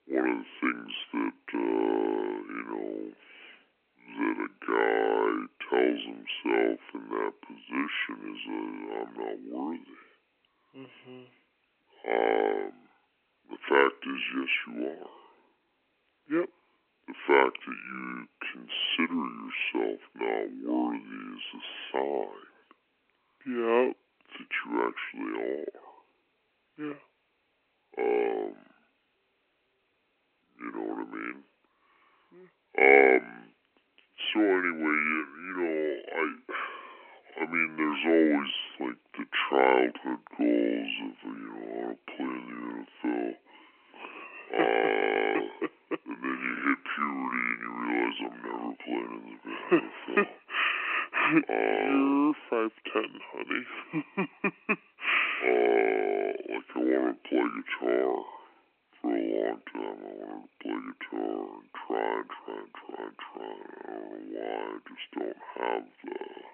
one of the things that uh you know that a guy tells himself in that position is uh, i'm not worthy mm-hmm. um the fact is yes you are yep the fact that you consider yourself not worthy is a sign yep that you actually are yeah um you know what I mean? Um So anyway, you know, I i mean, there's always like the childhood goals of, you know, I want to play in the NFL. Uh, and then you hit puberty and you realize I'm never playing in the NFL. uh, You're 5'10", honey. uh Like I want to play guitar for a long time. I wanted to play guitar and try and try and try and try. And I don't know why. I just don't have the.